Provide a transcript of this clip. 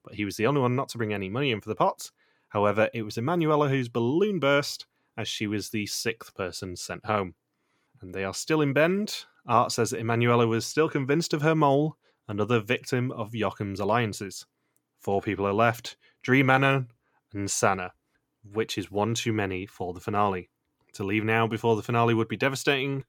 but he was the only one not to bring any money in for the pot. However, it was Emanuela whose balloon burst as she was the sixth person sent home. And they are still in Bend. Art says that Emanuela was still convinced of her mole, another victim of Joachim's alliances. Four people are left, Dream Anna and Sana, which is one too many for the finale. To leave now before the finale would be devastating,